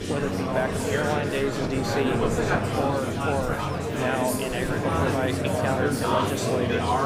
whether it be back in the airline days in D.C. or or now in agriculture, if I encountered a legislator